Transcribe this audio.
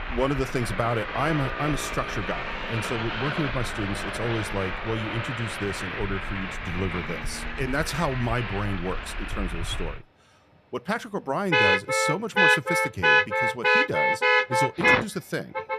one of the things about it i'm a i'm a structure guy and so working with my students it's always like well you introduce this in order for you to deliver this and that's how my brain works in terms of a story what patrick o'brien does is so much more sophisticated because what he does is he'll introduce a thing